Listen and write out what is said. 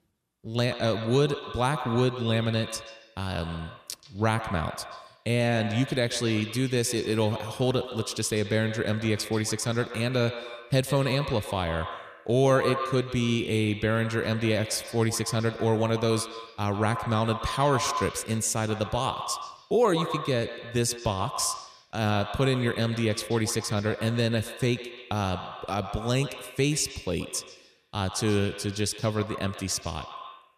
la- uh, wood black wood laminate um, rack mount, and you could actually do this. It, it'll hold, a, let's just say, a Behringer MDX four thousand six hundred and a headphone amplifier, or it could be a Behringer MDX four thousand six hundred or one of those uh, rack-mounted power strips inside of the box. Or you could get this box, uh, put in your MDX 4600, and then a fake uh, a blank faceplate uh, to, to just cover the empty spot.